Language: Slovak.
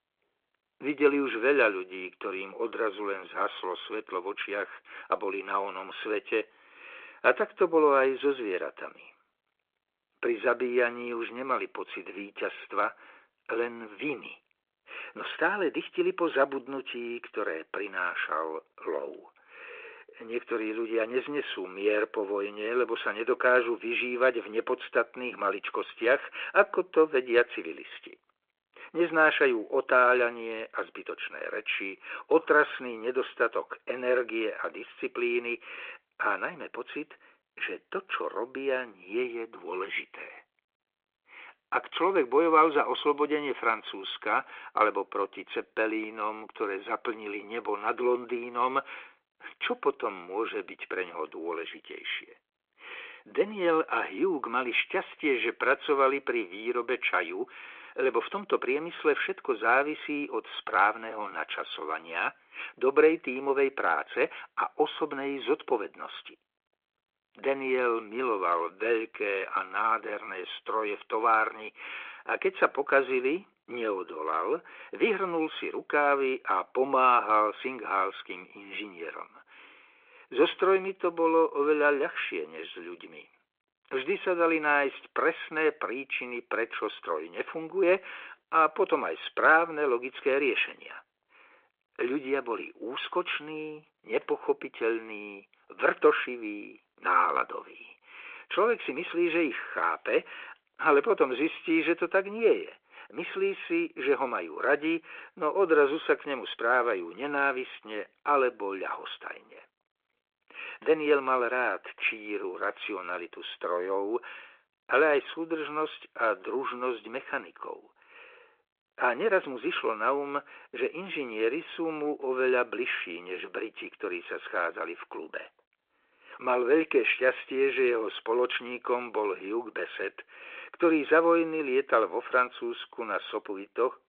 Videli už veľa ľudí, ktorým odrazu len zhaslo svetlo v očiach a boli na onom svete. A tak to bolo aj so zvieratami. Pri zabíjaní už nemali pocit víťazstva, len viny. No stále dychtili po zabudnutí, ktoré prinášal lov. Niektorí ľudia neznesú mier po vojne, lebo sa nedokážu vyžívať v nepodstatných maličkostiach, ako to vedia civilisti. Neznášajú otáľanie a zbytočné reči, otrasný nedostatok energie a disciplíny a najmä pocit, že to, čo robia, nie je dôležité. Ak človek bojoval za oslobodenie Francúzska alebo proti cepelínom, ktoré zaplnili nebo nad Londýnom, čo potom môže byť pre ňoho dôležitejšie? Daniel a Hugh mali šťastie, že pracovali pri výrobe čaju, lebo v tomto priemysle všetko závisí od správneho načasovania, dobrej tímovej práce a osobnej zodpovednosti. Daniel miloval veľké a nádherné stroje v továrni a keď sa pokazili, neodolal, vyhrnul si rukávy a pomáhal singhalským inžinierom. So strojmi to bolo oveľa ľahšie než s ľuďmi. Vždy sa dali nájsť presné príčiny, prečo stroj nefunguje a potom aj správne logické riešenia. Ľudia boli úskoční, nepochopiteľní, vrtošiví, Náladový. Človek si myslí, že ich chápe, ale potom zistí, že to tak nie je. Myslí si, že ho majú radi, no odrazu sa k nemu správajú nenávisne alebo ľahostajne. Daniel mal rád číru, racionalitu strojov, ale aj súdržnosť a družnosť mechanikov. A neraz mu zišlo na um, že inžinieri sú mu oveľa bližší než Briti, ktorí sa schádzali v klube. Mal veľké šťastie, že jeho spoločníkom bol Hugh Besset, ktorý za vojny lietal vo Francúzsku na sopovitoch